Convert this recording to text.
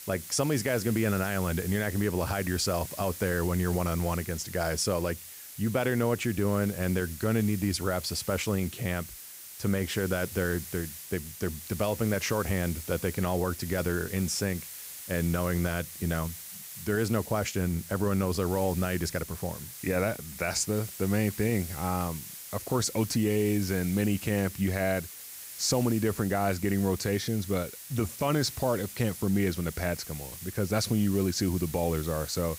Like some of these guys are gonna be on an island and you're not gonna be able to hide yourself out there when you're one on one against a guy. So like you better know what you're doing and they're gonna need these reps, especially in camp. To make sure that they're they're they've, they're developing that shorthand that they can all work together in sync, and knowing that you know there is no question, everyone knows their role, now you just got to perform. Yeah, that that's the the main thing. Um, of course, OTAs and mini camp, you had so many different guys getting rotations. But the funnest part of camp for me is when the pads come on, because that's when you really see who the ballers are. So